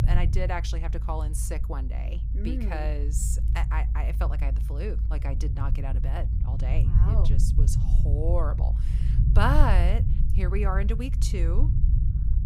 and i did actually have to call in sick one day mm. because i i felt like i had the flu like i did not get out of bed all day wow. it just was horrible but here we are into week two